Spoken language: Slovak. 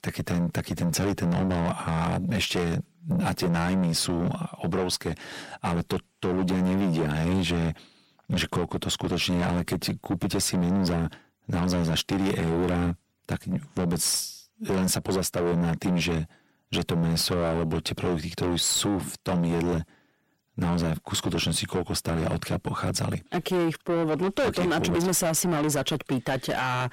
taký ten, taký ten celý ten obal a ešte a tie nájmy sú obrovské. Ale to, to ľudia nevidia, hej, že, že koľko to skutočne je. Ale keď kúpite si menu za, naozaj za 4 eurá, tak vôbec... Len sa pozastavujem nad tým, že, že to meso alebo tie produkty, ktoré sú v tom jedle, naozaj v skutočnosti koľko stáli a odkiaľ pochádzali. Aký je ich pôvod? No to Aký je to, na čo by sme sa asi mali začať pýtať a